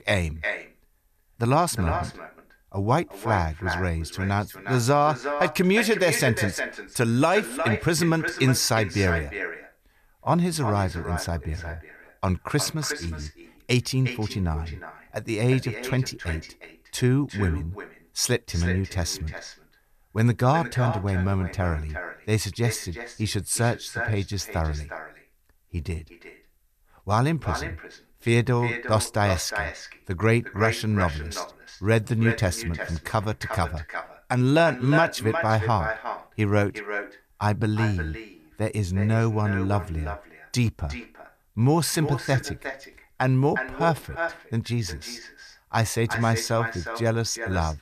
aim. The last moment, a white flag was raised to announce that the Tsar had commuted their sentence to life imprisonment in Siberia. On his arrival in Siberia, on Christmas Eve, 1849, at the age of 28, two women Slipped him a New Testament. When the guard turned away momentarily, they suggested he should search the pages thoroughly. He did. While in prison, Fyodor Dostoevsky, the great Russian novelist, read the New Testament from cover to cover and learnt much of it by heart. He wrote, I believe there is no one lovelier, deeper, more sympathetic, and more perfect than Jesus. I say to myself with jealous love.